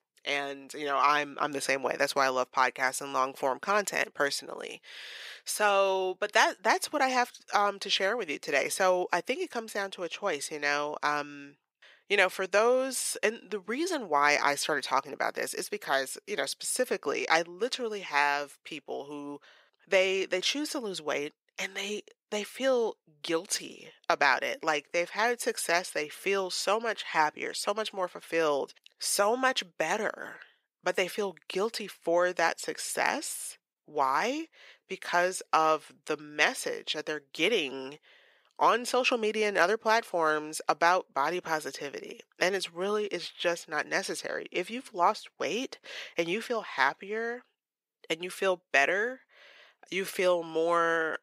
and you know i'm i'm the same way that's why i love podcasts and long form content personally so but that that's what i have um, to share with you today so i think it comes down to a choice you know um, you know for those and the reason why i started talking about this is because you know specifically i literally have people who they they choose to lose weight and they they feel guilty about it like they've had success they feel so much happier so much more fulfilled so much better but they feel guilty for that success why because of the message that they're getting on social media and other platforms about body positivity and it's really it's just not necessary if you've lost weight and you feel happier and you feel better you feel more